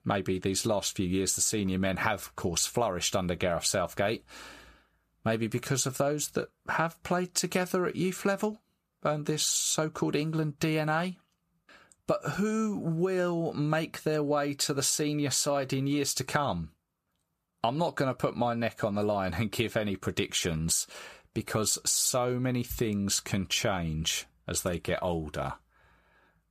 maybe these last few years the senior men have, of course, flourished under Gareth Southgate. Maybe because of those that have played together at youth level and this so called England DNA. But who will make their way to the senior side in years to come? I'm not going to put my neck on the line and give any predictions because so many things can change as they get older.